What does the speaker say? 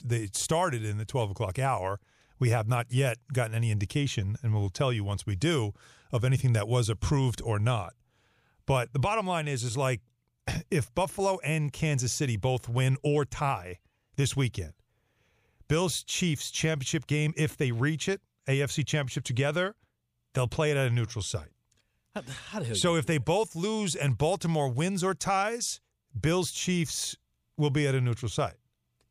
they started in the twelve o'clock hour. We have not yet gotten any indication, and we'll tell you once we do, of anything that was approved or not. But the bottom line is, is like, if Buffalo and Kansas City both win or tie this weekend, Bill's Chiefs championship game, if they reach it, AFC championship together, they'll play it at a neutral site. How so if that? they both lose and Baltimore wins or ties, Bill's Chiefs will be at a neutral site.